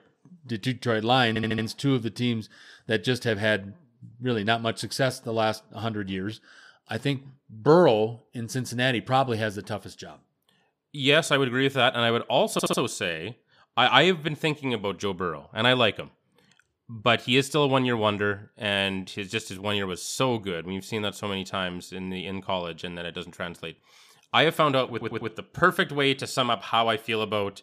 Detroit Lions. Two of the teams that just have had really not much success the last 100 years i think burrow in cincinnati probably has the toughest job yes i would agree with that and i would also say i, I have been thinking about joe burrow and i like him but he is still a one year wonder and his just his one year was so good we've seen that so many times in, the, in college and then it doesn't translate i have found out with the perfect way to sum up how i feel about